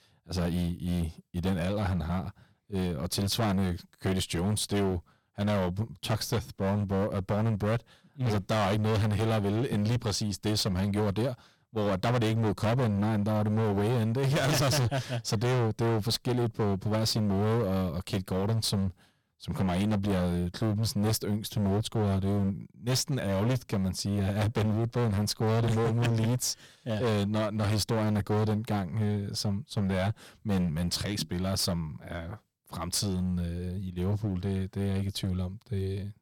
Altså i, i, i den alder han har øh, og tilsvarende Curtis Jones, det er jo han er op Born and Brad, mm. Altså der er ikke noget han hellere vil end lige præcis det, som han gjorde der. Hvor der var det ikke mod Cobben, nej, der var det mod away End. Ikke? Altså, så så det, er jo, det er jo forskelligt på, på hver sin måde. Og, og Kate Gordon, som, som kommer ind og bliver klubens næst yngste målscorer, det er jo næsten ærgerligt, kan man sige, at ja, Ben Woodburn scorede det mål mod Leeds, ja. når, når historien er gået den gang, som, som det er. Men, men tre spillere, som er fremtiden i Liverpool, det, det er jeg ikke i tvivl om. Det,